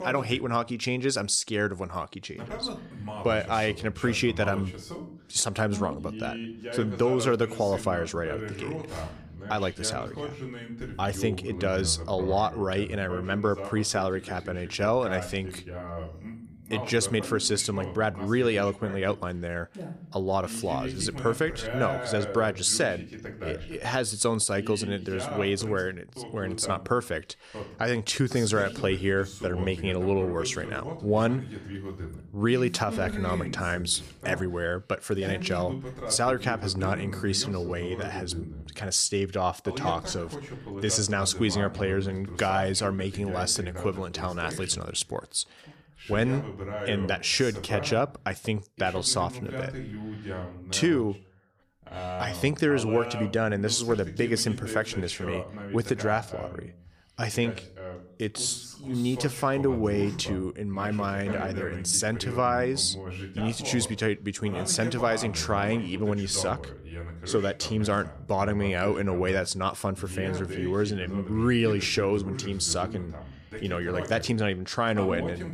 i don't hate when hockey changes i'm scared of when hockey changes but i can appreciate that i'm sometimes wrong about that so those are the qualifiers right out at the gate i like the salary cap i think it does a lot right and i remember a pre-salary cap nhl and i think it just made for a system like brad really eloquently outlined there a lot of flaws. Is it perfect? No, because as Brad just said, it, it has its own cycles, and it, there's ways where it's where it's not perfect. I think two things are at play here that are making it a little worse right now. One, really tough economic times everywhere, but for the NHL, the salary cap has not increased in a way that has kind of staved off the talks of this is now squeezing our players and guys are making less than equivalent talent athletes in other sports. When and that should catch up. I think that'll soften a bit. Two, I think there is work to be done. And this is where the biggest imperfection is for me with the draft lottery. I think it's, you need to find a way to, in my mind, either incentivize, you need to choose between incentivizing trying, even when you suck, so that teams aren't bottoming out in a way that's not fun for fans or viewers. And it really shows when teams suck. And, you know, you're like, that team's not even trying to win, and